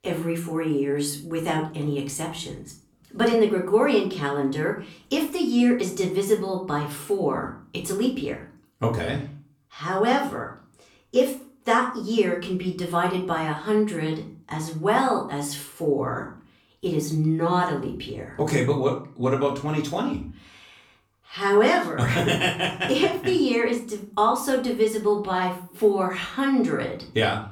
every 4 years without any exceptions. But in the Gregorian calendar if the year is divisible by 4, it's a leap year. Okay. However, if that year can be divided by 100 as well as 4, it is not a leap year. Okay, but what what about 2020? However, if the year is di- also divisible by four hundred, yeah.